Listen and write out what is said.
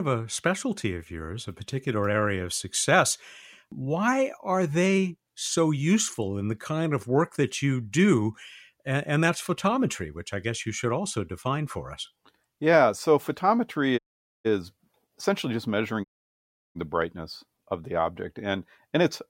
of a specialty of yours, a particular area of success. Why are they so useful in the kind of work that you do? and that's photometry which i guess you should also define for us yeah so photometry is essentially just measuring the brightness of the object and and it's